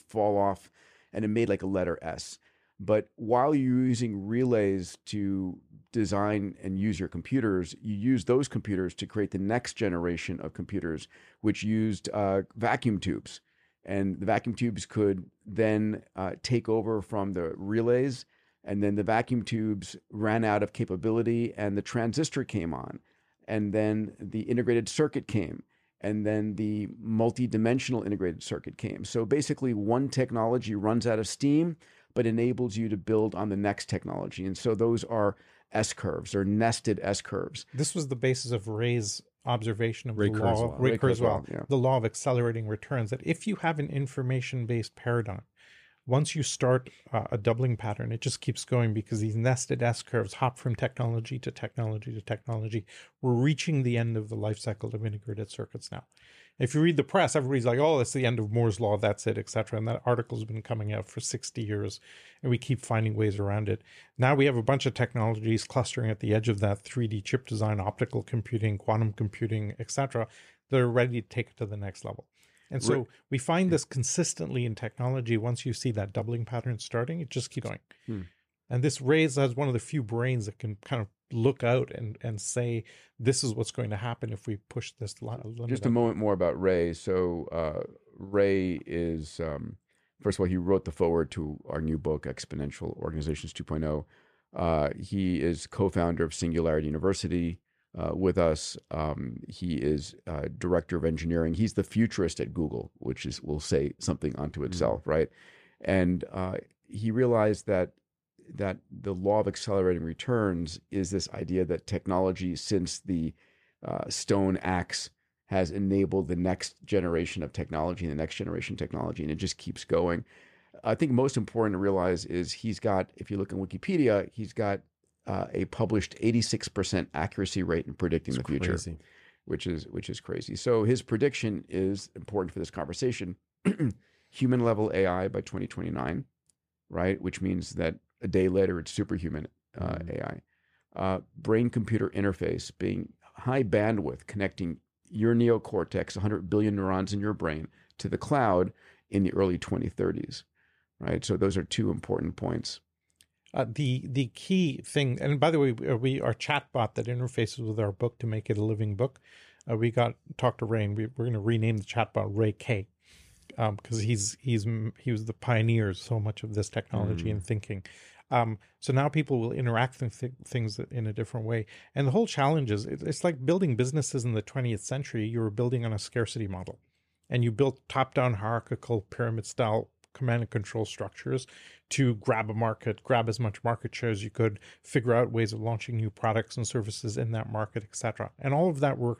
fall off, and it made like a letter S but while you're using relays to design and use your computers, you use those computers to create the next generation of computers, which used uh, vacuum tubes. and the vacuum tubes could then uh, take over from the relays, and then the vacuum tubes ran out of capability and the transistor came on, and then the integrated circuit came, and then the multidimensional integrated circuit came. so basically, one technology runs out of steam but enables you to build on the next technology. And so those are S-curves or nested S curves. This was the basis of Ray's observation of the law law. Ray Ray curves. curves The law of accelerating returns, that if you have an information-based paradigm, once you start uh, a doubling pattern, it just keeps going because these nested S curves hop from technology to technology to technology. We're reaching the end of the life cycle of integrated circuits now. If you read the press, everybody's like, "Oh, it's the end of Moore's law. That's it, etc." And that article has been coming out for 60 years, and we keep finding ways around it. Now we have a bunch of technologies clustering at the edge of that 3D chip design, optical computing, quantum computing, etc., that are ready to take it to the next level. And so we find this consistently in technology. Once you see that doubling pattern starting, it just keeps going. Hmm. And this Ray has one of the few brains that can kind of look out and, and say, this is what's going to happen if we push this line. Just a moment way. more about Ray. So uh, Ray is, um, first of all, he wrote the forward to our new book, Exponential Organizations 2.0. Uh, he is co-founder of Singularity University. Uh, with us, um, he is uh, director of engineering. He's the futurist at Google, which is will say something unto itself, mm-hmm. right? And uh, he realized that that the law of accelerating returns is this idea that technology, since the uh, stone axe, has enabled the next generation of technology and the next generation of technology, and it just keeps going. I think most important to realize is he's got. If you look in Wikipedia, he's got. Uh, a published 86% accuracy rate in predicting it's the crazy. future, which is which is crazy. So, his prediction is important for this conversation human level AI by 2029, right? Which means that a day later it's superhuman mm-hmm. uh, AI. Uh, brain computer interface being high bandwidth, connecting your neocortex, 100 billion neurons in your brain, to the cloud in the early 2030s, right? So, those are two important points. Uh, the the key thing, and by the way, we our chatbot that interfaces with our book to make it a living book. Uh, we got talked to Ray. We, we're going to rename the chatbot Ray K because um, he's he's he was the pioneer of so much of this technology mm. and thinking. Um, so now people will interact with th- things in a different way. And the whole challenge is it's like building businesses in the 20th century. You were building on a scarcity model, and you built top down hierarchical pyramid style. Command and control structures to grab a market, grab as much market share as you could figure out ways of launching new products and services in that market, et cetera. And all of that